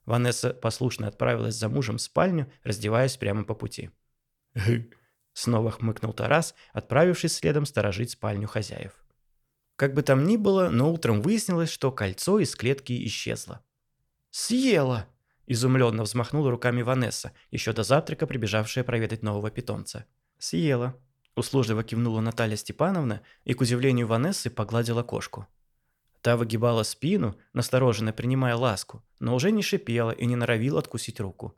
Ванесса послушно отправилась за мужем в спальню, раздеваясь прямо по пути. Снова хмыкнул Тарас, отправившись следом сторожить спальню хозяев. Как бы там ни было, но утром выяснилось, что кольцо из клетки исчезло. «Съела!» – изумленно взмахнула руками Ванесса, еще до завтрака прибежавшая проведать нового питомца. «Съела!» – услужливо кивнула Наталья Степановна и, к удивлению Ванессы, погладила кошку. Та выгибала спину, настороженно принимая ласку, но уже не шипела и не норовила откусить руку.